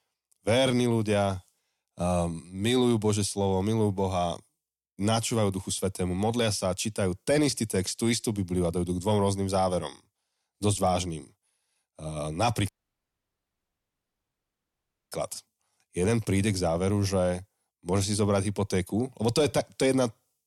verní ľudia, um, milujú Bože slovo, milujú Boha, načúvajú Duchu Svetému, modlia sa, čítajú ten istý text, tú istú Bibliu a dojdu k dvom rôznym záverom. Dosť vážnym. Uh, napríklad, jeden príde k záveru, že môže si zobrať hypotéku, lebo to je, ta, to je jedna